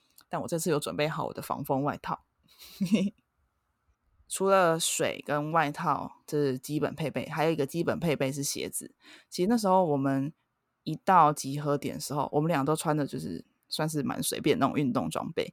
。但我这次有准备好我的防风外套。除了水跟外套，这、就是基本配备，还有一个基本配备是鞋子。其实那时候我们一到集合点的时候，我们俩都穿的就是算是蛮随便那种运动装备